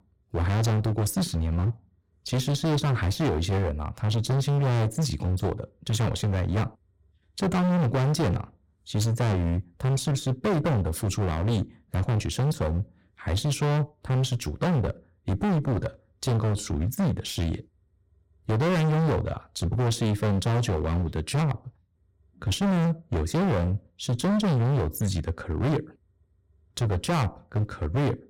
？我还要这样度过四十年吗？其实世界上还是有一些人啊，他是真心热爱自己工作的，就像我现在一样。这当中的关键啊。其实在于他们是不是被动的付出劳力来换取生存，还是说他们是主动的，一步一步的建构属于自己的事业。有的人拥有的只不过是一份朝九晚五的 job，可是呢，有些人是真正拥有自己的 career。这个 job 跟 career